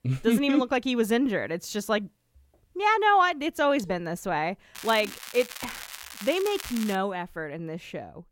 doesn't even look like he was injured. It's just like yeah, no, I, it's always been this way. Like it they make no effort in this show.